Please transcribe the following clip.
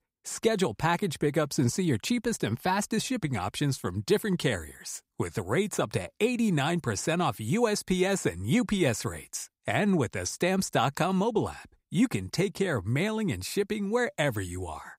Schedule package pickups and see your cheapest and fastest shipping options from different carriers. With rates up to 89% off USPS and UPS rates. And with the Stamps.com mobile app, you can take care of mailing and shipping wherever you are.